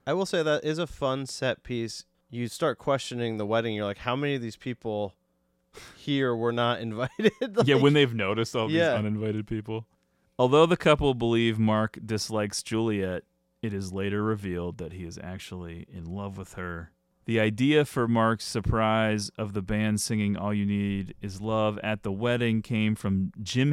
I will say that is a fun set piece. You start questioning the wedding. You're like, how many of these people here were not invited? like, yeah, when they've noticed all yeah. these uninvited people. Although the couple believe Mark dislikes Juliet. It is later revealed that he is actually in love with her. The idea for Mark's surprise of the band singing All You Need Is Love at the wedding came from Jim